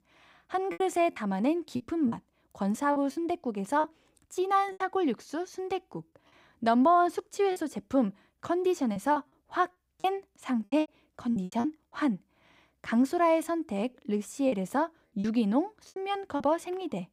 한 그릇에 담아낸 깊은 맛 권사부 순대국에서 진한 사골 육수 순대국. 넘버원 숙취해소 제품 컨디션에서 확깬 상태 컨디션 환. 강소라의 선택 르시엘에서 유기농 순면 커버 생리대